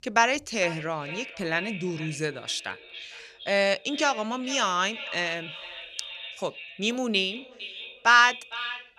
که برای تهران یک پلن دو روزه داشتن اینکه آقا ما میایم خب میمونیم بعد